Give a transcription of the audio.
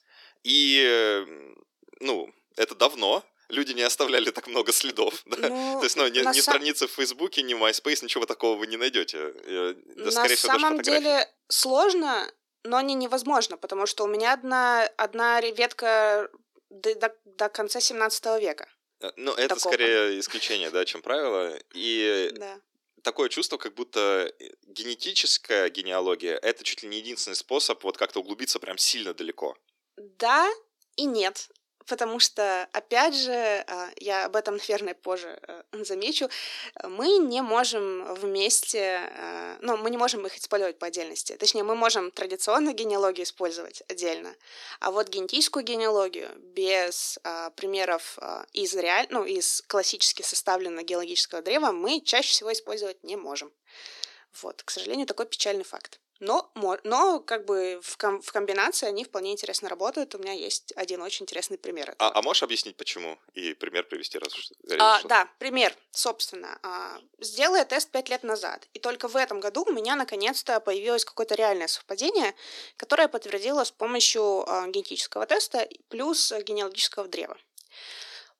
и, ну, это давно, Люди не оставляли так много следов. Да? Ну, То есть, ну, ни в сам... в Фейсбуке, ни MySpace ничего такого вы не найдете. Я, на да, на всего, самом деле сложно, но не невозможно, потому что у меня одна реветка одна до, до, до конца 17 века. Ну, это копа. скорее исключение, да, чем правило. И да. такое чувство, как будто генетическая генеалогия это чуть ли не единственный способ вот как-то углубиться прям сильно далеко. Да, и нет потому что, опять же, я об этом, наверное, позже замечу, мы не можем вместе, ну, мы не можем их использовать по отдельности. Точнее, мы можем традиционно генеалогию использовать отдельно, а вот генетическую генеалогию без примеров из, реаль... ну, из классически составленного геологического древа мы чаще всего использовать не можем. Вот, к сожалению, такой печальный факт. Но, но, как бы, в, ком, в комбинации они вполне интересно работают. У меня есть один очень интересный пример. Этого. А, а можешь объяснить почему? И пример привести, раз уж что... а, Да, пример, собственно: сделая тест 5 лет назад, и только в этом году у меня наконец-то появилось какое-то реальное совпадение, которое подтвердило с помощью генетического теста плюс генеалогического древа.